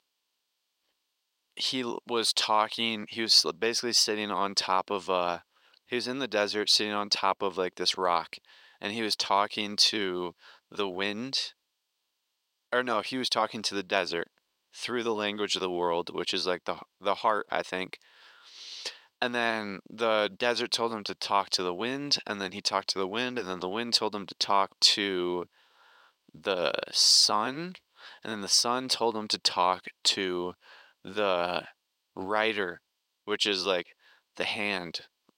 he was talking he was basically sitting on top of a he was in the desert sitting on top of like this rock, and he was talking to the wind. Or, no, he was talking to the desert through the language of the world, which is like the, the heart, I think. And then the desert told him to talk to the wind, and then he talked to the wind, and then the wind told him to talk to the sun, and then the sun told him to talk to the writer, which is like the hand.